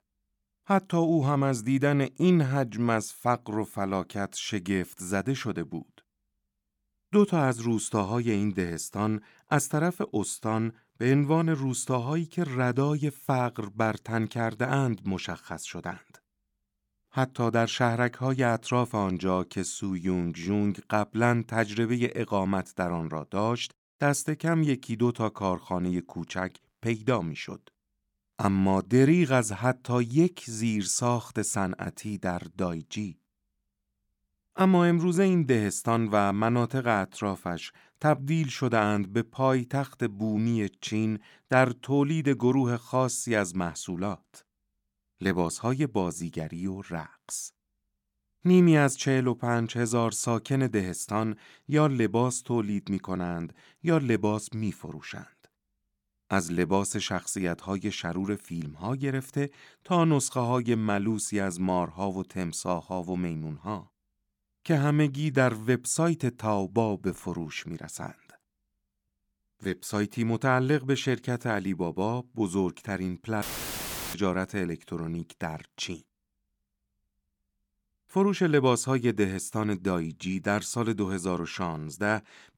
حتی او هم از دیدن این حجم از فقر و فلاکت شگفت زده شده بود. دو تا از روستاهای این دهستان از طرف استان به عنوان روستاهایی که ردای فقر برتن کرده اند مشخص شدند. حتی در شهرک های اطراف آنجا که سویونگ یونگ جونگ قبلا تجربه اقامت در آن را داشت، دست کم یکی دو تا کارخانه کوچک پیدا می شود. اما دریغ از حتی یک زیر ساخت صنعتی در دایجی. اما امروز این دهستان و مناطق اطرافش تبدیل شدهاند به پایتخت بومی چین در تولید گروه خاصی از محصولات. لباس های بازیگری و رقص. نیمی از چهل و پنج هزار ساکن دهستان یا لباس تولید می کنند یا لباس می فروشند. از لباس شخصیت های شرور فیلم ها گرفته تا نسخه های ملوسی از مارها و تمساها و میمونها که همگی در وبسایت تاوبا به فروش می رسند. وبسایتی متعلق به شرکت علی بابا بزرگترین پلتفرم تجارت الکترونیک در چین فروش لباس های دهستان دایجی در سال 2016